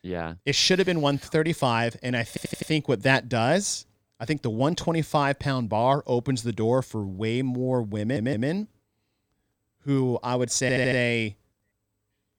yeah it should have been 135 and i think what that does i think the 125 pound bar opens the door for way more women who i would say